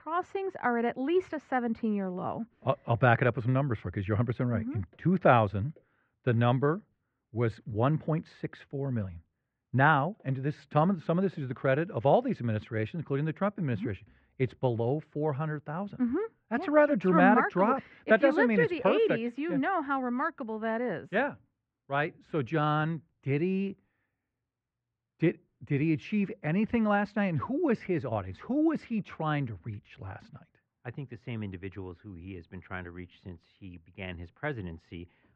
are at at least a 17-year low. I'll, I'll back it up with some numbers for because you're 100% right. Mm-hmm. In 2000, the number— was one point six four million. Now, and this some of this is the credit of all these administrations, including the Trump administration. Mm-hmm. It's below four hundred thousand. Mm-hmm. That's yeah, a rather dramatic remarkable. drop. That if you doesn't lived mean it's the perfect. 80s, you yeah. know how remarkable that is. Yeah, right. So, John, did he did did he achieve anything last night? And who was his audience? Who was he trying to reach last night? I think the same individuals who he has been trying to reach since he began his presidency.